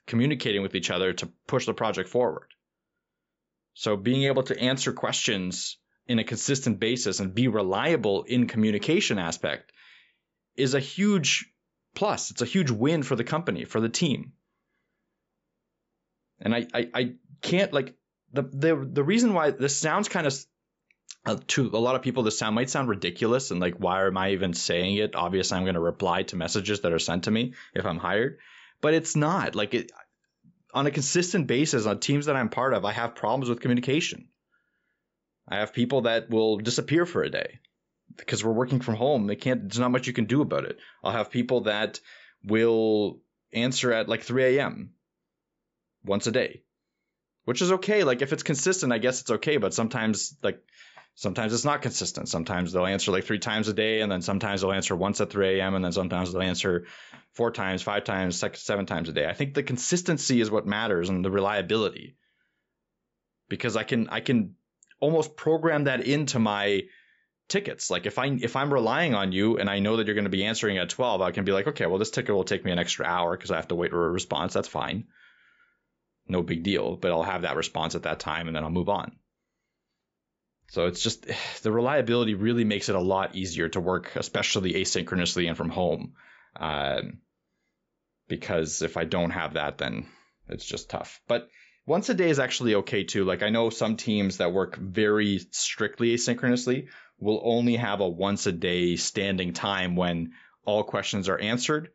communicating with each other to push the project forward. So being able to answer questions in a consistent basis and be reliable in communication aspect is a huge plus. It's a huge win for the company, for the team. And I, I I can't like the the the reason why this sounds kind of uh, to a lot of people this sound might sound ridiculous and like why am I even saying it? Obviously I'm going to reply to messages that are sent to me if I'm hired, but it's not like it on a consistent basis on teams that I'm part of. I have problems with communication. I have people that will disappear for a day because we're working from home. It can't. There's not much you can do about it. I'll have people that will answer at like 3 a.m once a day which is okay like if it's consistent i guess it's okay but sometimes like sometimes it's not consistent sometimes they'll answer like three times a day and then sometimes they'll answer once at 3 a.m and then sometimes they'll answer four times five times seven times a day i think the consistency is what matters and the reliability because i can i can almost program that into my tickets like if i if i'm relying on you and i know that you're going to be answering at 12 i can be like okay well this ticket will take me an extra hour because i have to wait for a response that's fine no big deal, but I'll have that response at that time, and then I'll move on. So it's just the reliability really makes it a lot easier to work, especially asynchronously and from home. Uh, because if I don't have that, then it's just tough. But once a day is actually okay too. Like I know some teams that work very strictly asynchronously will only have a once a day standing time when all questions are answered,